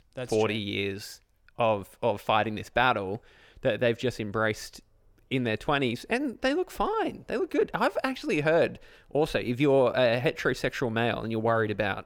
That's 40 true. years of of fighting this battle that they've just embraced. In their 20s And they look fine They look good I've actually heard Also if you're A heterosexual male And you're worried about